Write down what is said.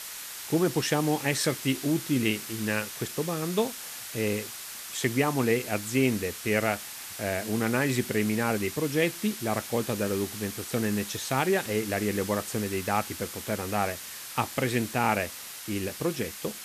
come possiamo esserti utili in questo bando eh, Seguiamo le aziende per eh, un'analisi preliminare dei progetti, la raccolta della documentazione necessaria e la rielaborazione dei dati per poter andare a presentare il progetto.